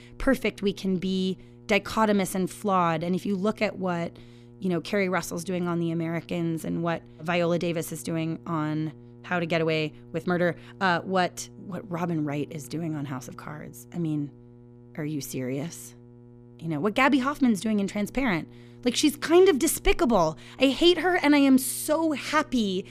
perfect. We can be dichotomous and flawed and if you look at what you know carrie russell's doing on the americans and what viola davis is doing on how to get away with murder uh, what what robin wright is doing on house of cards i mean are you serious you know what gabby hoffman's doing in transparent like she's kind of despicable i hate her and i am so happy